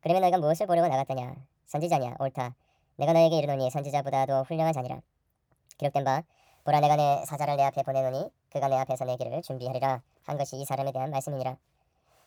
그러면 너희가 무엇을 보려고 나갔다냐 선지자냐 올타 내가 너에게 이르노니 선지자보다도 훌륭한 자니라 기록된 바 보라 내가 내 사자를 내 앞에 보내노니 그가 내 앞에서 내 길을 준비하리라 한 것이 이 사람에 대한 말씀이니라